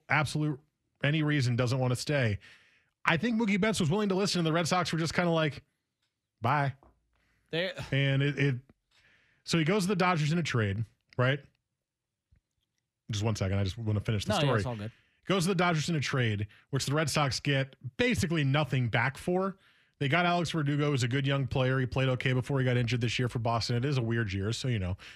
absolute any reason, doesn't want to stay. I think Mookie Betts was willing to listen and the Red Sox were just kind of like, Bye. They're- and it, it, so he goes to the Dodgers in a trade, right? Just one second. I just want to finish the no, story. It's all good. Goes to the Dodgers in a trade, which the Red Sox get basically nothing back for. They got Alex Verdugo, who's a good young player. He played okay before he got injured this year for Boston. It is a weird year. So, you know,